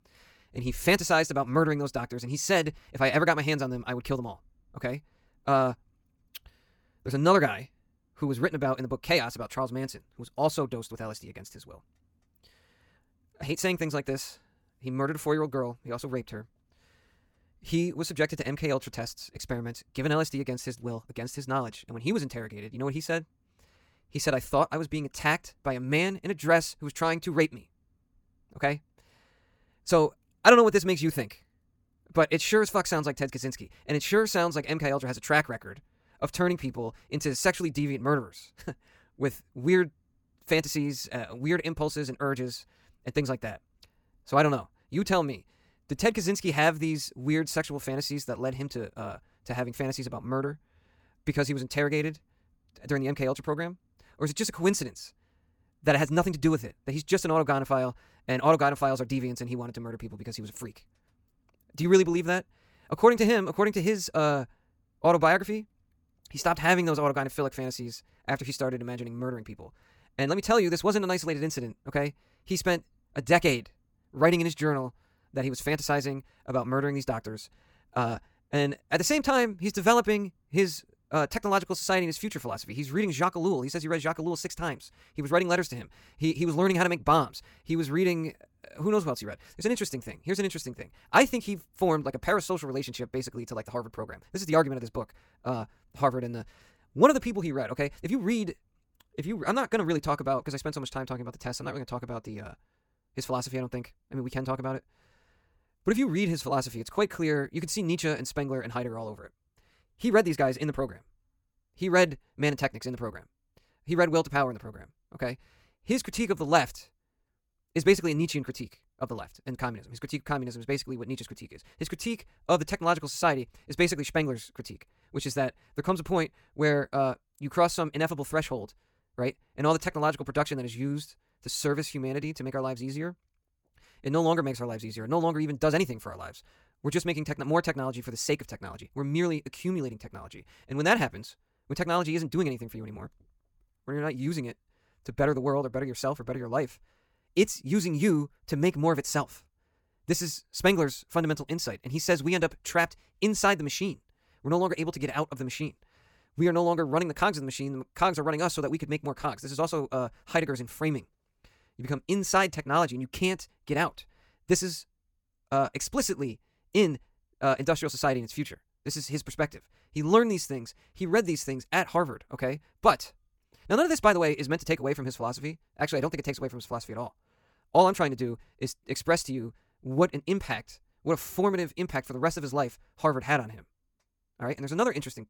and he fantasized about murdering those doctors and he said if i ever got my hands on them i would kill them all okay uh, there's another guy who was written about in the book chaos about charles manson who was also dosed with lsd against his will i hate saying things like this. he murdered a four year old girl. he also raped her. he was subjected to mk ultra tests, experiments, given lsd against his will, against his knowledge. and when he was interrogated, you know what he said? he said i thought i was being attacked by a man in a dress who was trying to rape me. okay. so i don't know what this makes you think. But it sure as fuck sounds like Ted Kaczynski, and it sure sounds like MK Elder has a track record of turning people into sexually deviant murderers with weird fantasies, uh, weird impulses and urges, and things like that. So I don't know. You tell me, did Ted Kaczynski have these weird sexual fantasies that led him to, uh, to having fantasies about murder? Because he was interrogated during the MK Ultra program? or is it just a coincidence that it has nothing to do with it, that he's just an autogonophile and autogonophiles are deviants and he wanted to murder people because he was a freak. Do you really believe that? According to him, according to his uh, autobiography, he stopped having those autogynophilic fantasies after he started imagining murdering people. And let me tell you, this wasn't an isolated incident. Okay, he spent a decade writing in his journal that he was fantasizing about murdering these doctors. Uh, and at the same time, he's developing his uh, technological society and his future philosophy. He's reading Jacques Ellul. He says he read Jacques Ellul six times. He was writing letters to him. He he was learning how to make bombs. He was reading. Uh, who knows what else he read? There's an interesting thing. Here's an interesting thing. I think he formed like a parasocial relationship basically to like the Harvard program. This is the argument of this book, uh, Harvard and the, one of the people he read. Okay. If you read, if you, re- I'm not going to really talk about, cause I spent so much time talking about the tests. I'm not really gonna talk about the, uh, his philosophy. I don't think, I mean, we can talk about it, but if you read his philosophy, it's quite clear. You can see Nietzsche and Spengler and Heidegger all over it. He read these guys in the program. He read Man and Technics in the program. He read Will to Power in the program. Okay, his critique of the left is basically a Nietzschean critique of the left and communism. His critique of communism is basically what Nietzsche's critique is. His critique of the technological society is basically Spengler's critique, which is that. There comes a point where uh, you cross some ineffable threshold, right? And all the technological production that is used to service humanity to make our lives easier, it no longer makes our lives easier. It no longer even does anything for our lives. We're just making te- more technology for the sake of technology. We're merely accumulating technology. And when that happens, when technology isn't doing anything for you anymore, when you're not using it, to better the world, or better yourself, or better your life, it's using you to make more of itself. This is Spengler's fundamental insight, and he says we end up trapped inside the machine. We're no longer able to get out of the machine. We are no longer running the cogs of the machine. The cogs are running us, so that we could make more cogs. This is also uh, Heidegger's in framing. You become inside technology, and you can't get out. This is. Uh, explicitly in uh, industrial society and its future. This is his perspective. He learned these things. He read these things at Harvard, okay? But, now, none of this, by the way, is meant to take away from his philosophy. Actually, I don't think it takes away from his philosophy at all. All I'm trying to do is express to you what an impact, what a formative impact for the rest of his life Harvard had on him. All right. And there's another interesting